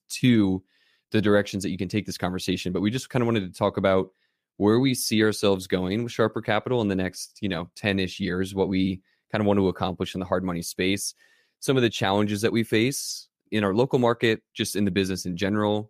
to the directions that you can take this conversation. But we just kind of wanted to talk about where we see ourselves going with Sharper Capital in the next you know ten ish years, what we kind of want to accomplish in the hard money space, some of the challenges that we face in our local market, just in the business in general,